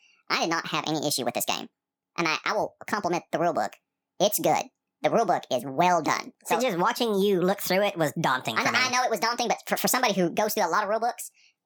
I did not have any issue with this game. And I, I will compliment the rule book. It's good. The rule book is well done. So just watching you look through it was daunting. I know for me. I know it was daunting, but for for somebody who goes through a lot of rule books